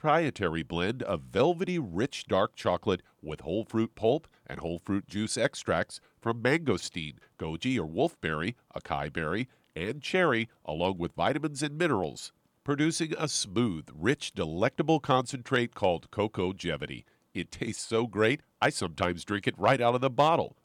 blend of velvety rich dark chocolate with whole fruit pulp and whole fruit juice extracts from mangosteen, goji, or wolfberry, acai berry and cherry along with vitamins and minerals, producing a smooth, rich, delectable concentrate called cocojevity. It tastes so great, I sometimes drink it right out of the bottle